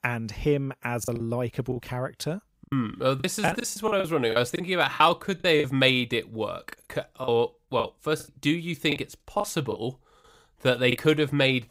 and him as a likable character mm. well, this is and- this is what i was running i was thinking about how could they have made it work C- or well firstly do you think it's possible that they could have made